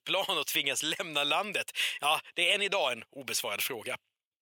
plan och tvingas lämna landet, Ja, det är än idag en obesvarad fråga.